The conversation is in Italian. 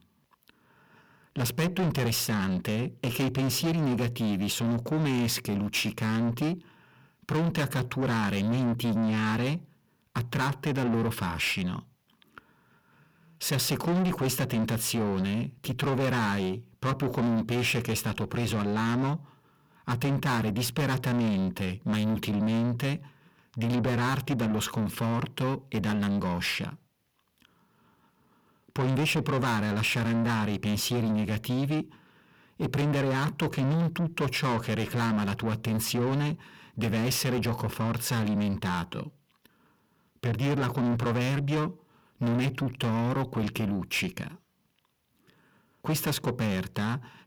L'aspetto interessante è che i pensieri negativi sono come esche luccicanti pronte a catturare menti ignare, attratte dal loro fascino. Se assecondi questa tentazione, ti troverai, proprio come un pesce che è stato preso all'amo, a tentare disperatamente, ma inutilmente, di liberarti dallo sconforto e dall'angoscia. Puoi invece provare a lasciare andare i pensieri negativi e prendere atto che non tutto ciò che reclama la tua attenzione deve essere giocoforza alimentato. Per dirla con un proverbio, non è tutto oro quel che luccica. Questa scoperta